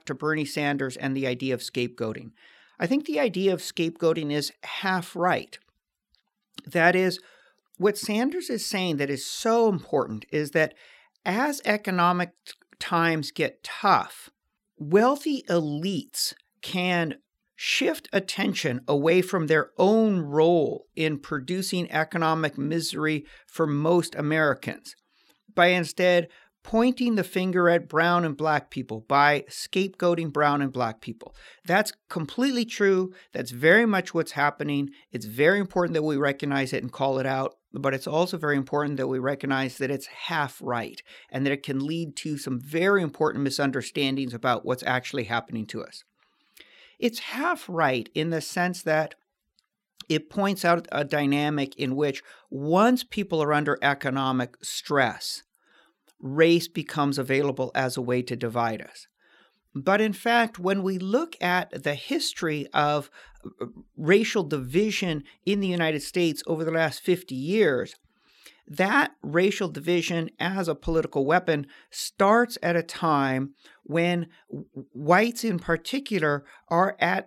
to Bernie Sanders and the idea of scapegoating. I think the idea of scapegoating is half right. that is, what Sanders is saying that is so important is that as economic t- times get tough, wealthy elites can shift attention away from their own role in producing economic misery for most Americans by instead. Pointing the finger at brown and black people by scapegoating brown and black people. That's completely true. That's very much what's happening. It's very important that we recognize it and call it out, but it's also very important that we recognize that it's half right and that it can lead to some very important misunderstandings about what's actually happening to us. It's half right in the sense that it points out a dynamic in which once people are under economic stress, Race becomes available as a way to divide us. But in fact, when we look at the history of racial division in the United States over the last 50 years, that racial division as a political weapon starts at a time when whites in particular are at